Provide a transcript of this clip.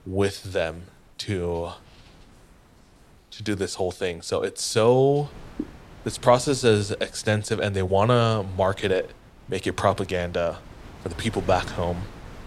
With them to to do this whole thing, so it's so this process is extensive, and they wanna market it, make it propaganda for the people back home,